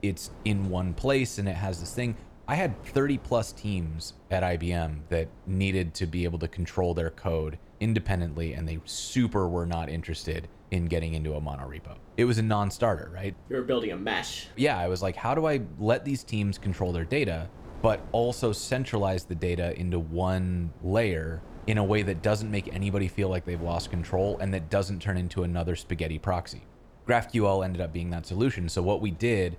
it's in one place and it has this thing. I had 30 plus teams at IBM that needed to be able to control their code. Independently, and they super were not interested in getting into a monorepo. It was a non starter, right? You're building a mesh. Yeah, I was like, how do I let these teams control their data, but also centralize the data into one layer in a way that doesn't make anybody feel like they've lost control and that doesn't turn into another spaghetti proxy? GraphQL ended up being that solution. So, what we did,